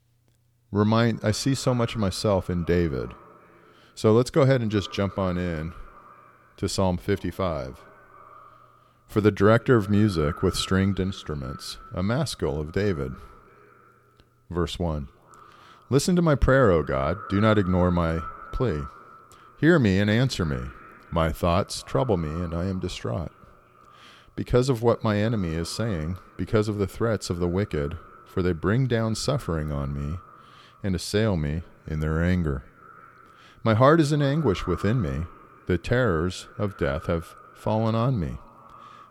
remind I see so much of myself in David. So let's go ahead and just jump on in to Psalm 55. For the director of music with stringed instruments, a mascal of David. Verse 1. Listen to my prayer, O God, do not ignore my plea. Hear me and answer me. My thoughts trouble me, and I am distraught. Because of what my enemy is saying, because of the threats of the wicked, for they bring down suffering on me, and assail me in their anger. My heart is in anguish within me. The terrors of death have fallen on me.